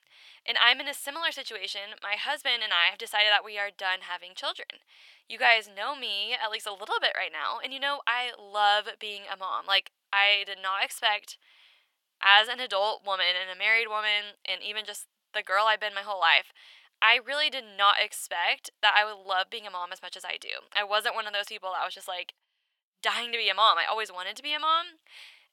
And I'm in a similar situation. My husband and I have decided that we are done having children. You guys know me at least a little bit right now. And you know, I love being a mom. Like, I did not expect, as an adult woman and a married woman, and even just the girl I've been my whole life, I really did not expect that I would love being a mom as much as I do. I wasn't one of those people that was just like dying to be a mom. I always wanted to be a mom